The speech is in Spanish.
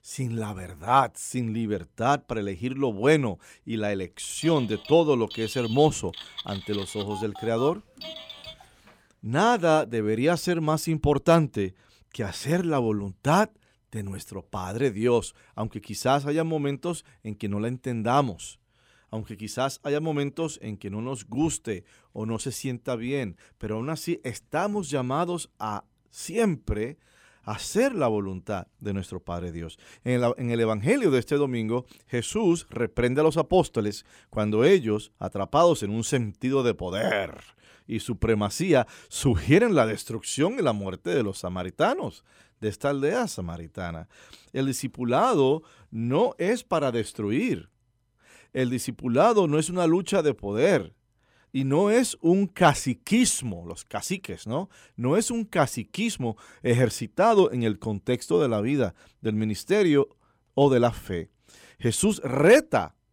sin la verdad, sin libertad para elegir lo bueno y la elección de todo lo que es hermoso ante los ojos del Creador? Nada debería ser más importante que hacer la voluntad de nuestro Padre Dios, aunque quizás haya momentos en que no la entendamos aunque quizás haya momentos en que no nos guste o no se sienta bien, pero aún así estamos llamados a siempre hacer la voluntad de nuestro Padre Dios. En el, en el Evangelio de este domingo, Jesús reprende a los apóstoles cuando ellos, atrapados en un sentido de poder y supremacía, sugieren la destrucción y la muerte de los samaritanos, de esta aldea samaritana. El discipulado no es para destruir. El discipulado no es una lucha de poder y no es un caciquismo, los caciques, ¿no? No es un caciquismo ejercitado en el contexto de la vida, del ministerio o de la fe. Jesús reta